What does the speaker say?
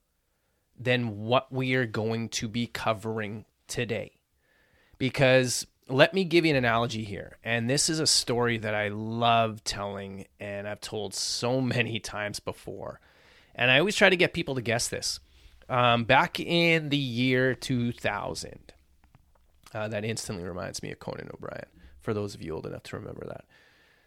than what we are going to be covering today. Because let me give you an analogy here and this is a story that I love telling and I've told so many times before and I always try to get people to guess this um, back in the year 2000 uh, that instantly reminds me of Conan O'Brien for those of you old enough to remember that